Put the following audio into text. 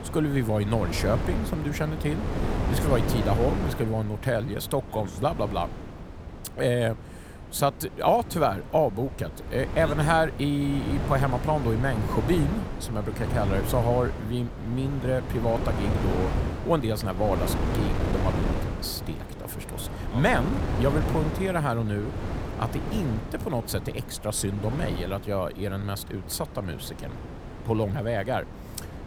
skulle vi vara i Norrköping, som du känner till. Vi skulle vara i Tidaholm, vi skulle vara Norrtälje, Stockholm, Just. bla bla bla. Eh, så att, ja, tyvärr avbokat. Även här i, på hemmaplan då i människobyn, som jag brukar kalla det, så har vi mindre privata gig då, och en del såna här vardagsgig. De har blivit stekta förstås. Ja. Men jag vill poängtera här och nu att det inte på något sätt är extra synd om mig eller att jag är den mest utsatta musikern på långa vägar.